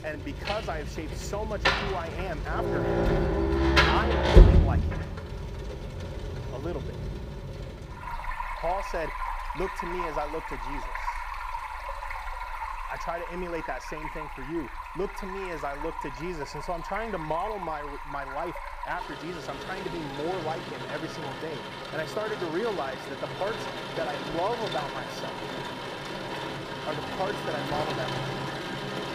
And because I have shaped so much of who I am after Him, I'm looking like Him a little bit paul said look to me as i look to jesus i try to emulate that same thing for you look to me as i look to jesus and so i'm trying to model my, my life after jesus i'm trying to be more like him every single day and i started to realize that the parts that i love about myself are the parts that i modeled after jesus